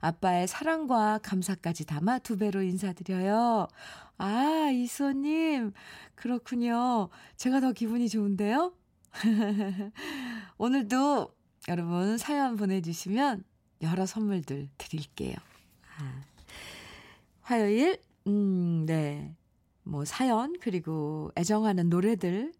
아빠의 사랑과 감사까지 담아 두 배로 인사드려요. 아, 이수호님. 그렇군요. 제가 더 기분이 좋은데요? 오늘도 여러분 사연 보내주시면 여러 선물들 드릴게요. 화요일. 음네 뭐 사연 그리고 애정하는 노래들